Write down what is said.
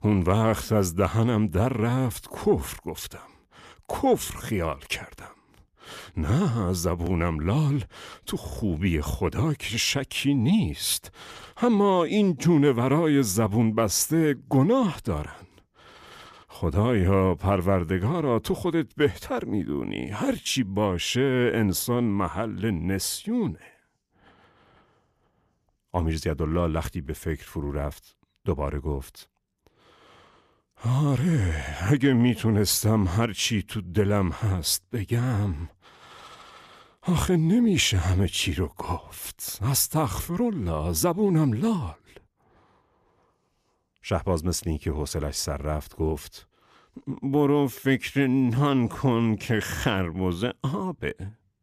اون وقت از دهنم در رفت کفر گفتم کفر خیال کردم نه زبونم لال تو خوبی خدا که شکی نیست اما این جونه ورای زبون بسته گناه دارن خدایا پروردگارا تو خودت بهتر میدونی هرچی باشه انسان محل نسیونه آمیر زیدالله لختی به فکر فرو رفت دوباره گفت آره اگه میتونستم هرچی تو دلم هست بگم آخه نمیشه همه چی رو گفت از الله زبونم لال شهباز مثل این که حسلش سر رفت گفت برو فکر نان کن که خرموزه آبه